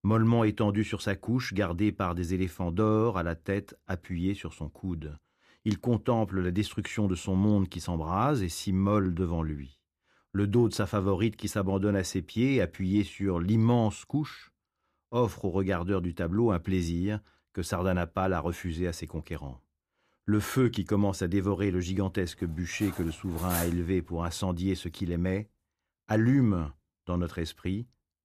mollement étendu sur sa couche, gardé par des éléphants d'or, à la tête appuyée sur son coude. Il contemple la destruction de son monde qui s'embrase et s'immolle devant lui. Le dos de sa favorite qui s'abandonne à ses pieds, appuyé sur l'immense couche, offre au regardeur du tableau un plaisir que Sardanapal a refusé à ses conquérants. Le feu qui commence à dévorer le gigantesque bûcher que le souverain a élevé pour incendier ce qu'il aimait allume dans notre esprit,